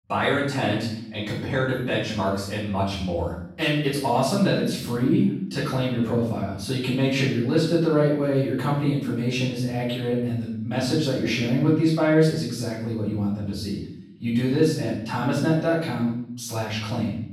buyer intent, and comparative benchmarks, and much more. And it's awesome that it's free to claim your profile so you can make sure you're listed the right way your company information is accurate and the message that you're sharing with these buyers is exactly what you want them to see you do this at thomasnet.com slash claim